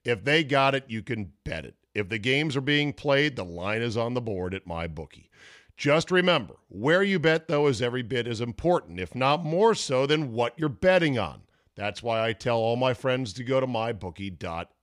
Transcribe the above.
If they got it, you can bet it. If the games are being played, the line is on the board at my bookie. Just remember, where you bet though is every bit as important, if not more so than what you're betting on. That's why I tell all my friends to go to